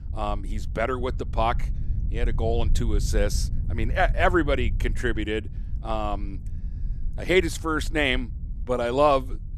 Um, he's better with the puck. He had a goal and two assists. I mean e- everybody contributed. Um, I hate his first name, but I love